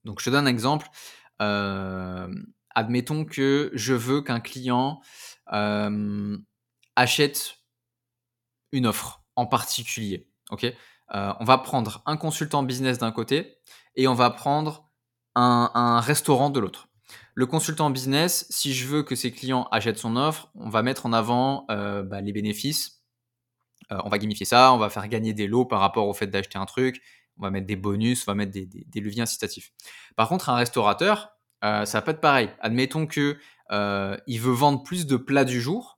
Donc je te donne un exemple. Euh, admettons que je veux qu'un client euh, achète une offre en particulier, ok. Euh, on va prendre un consultant business d'un côté et on va prendre un, un restaurant de l'autre. Le consultant business, si je veux que ses clients achètent son offre, on va mettre en avant euh, bah, les bénéfices. Euh, on va gamifier ça, on va faire gagner des lots par rapport au fait d'acheter un truc. On va mettre des bonus, on va mettre des, des, des leviers incitatifs. Par contre, un restaurateur, euh, ça va pas être pareil. Admettons que euh, il veut vendre plus de plats du jour